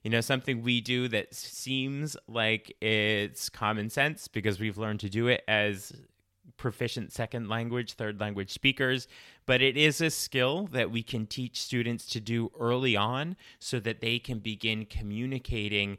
you know, something we do that seems like it's common sense because we've learned to do it as proficient second language, third language speakers, but it is a skill that we can teach students to do early on so that they can begin communicating